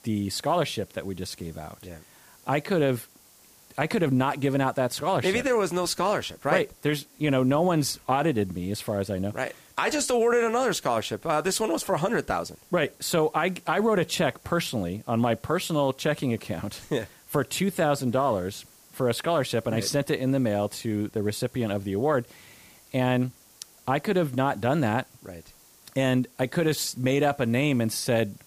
the scholarship that we just gave out, yeah. I could have, i could have not given out that scholarship maybe there was no scholarship right? right there's you know no one's audited me as far as i know right i just awarded another scholarship uh, this one was for 100000 right so I, I wrote a check personally on my personal checking account yeah. for $2000 for a scholarship and right. i sent it in the mail to the recipient of the award and i could have not done that right and i could have made up a name and said